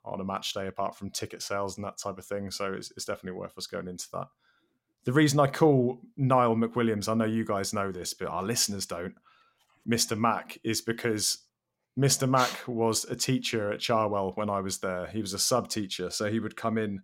on a match day apart from ticket sales and that type of thing so it's, it's definitely worth us going into that the reason i call niall mcwilliams i know you guys know this but our listeners don't mr mac is because mr mac was a teacher at charwell when i was there he was a sub teacher so he would come in